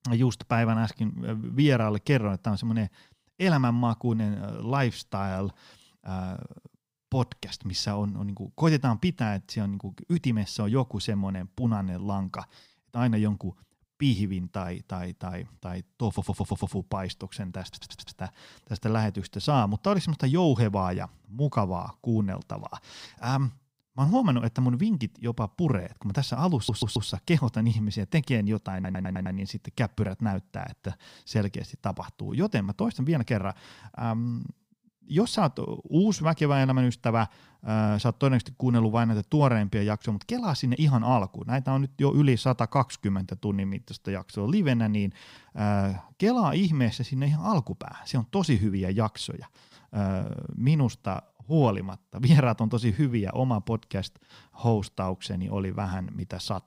just päivän äsken vieraalle kerron, että tämä on semmoinen elämänmakuinen lifestyle-podcast, öö, missä on, on niinku, koitetaan pitää, että se on niinku, ytimessä on joku semmoinen punainen lanka, että aina jonkun pihvin tai, tai, tai, tai tofu paistuksen tästä, tästä lähetystä saa, mutta tämä oli semmoista jouhevaa ja mukavaa, kuunneltavaa. Ähm, mä oon huomannut, että mun vinkit jopa puree, kun mä tässä alussa kehotan ihmisiä tekemään jotain, niin sitten käppyrät näyttää, että selkeästi tapahtuu, joten mä toistan vielä kerran ähm, jos sä oot uusi väkevä elämän ystävä, äh, sä oot todennäköisesti kuunnellut vain näitä tuoreimpia jaksoja, mutta kelaa sinne ihan alkuun. Näitä on nyt jo yli 120 tunnin mittaista jaksoa livenä, niin äh, kelaa ihmeessä sinne ihan alkupää. Se on tosi hyviä jaksoja. Äh, minusta huolimatta. Vieraat on tosi hyviä. Oma podcast hostaukseni oli vähän mitä